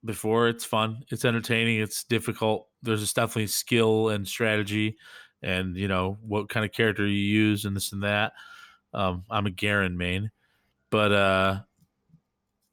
before. It's fun. It's entertaining. It's difficult. There's just definitely skill and strategy and you know what kind of character you use and this and that. Um, I'm a Garen main, but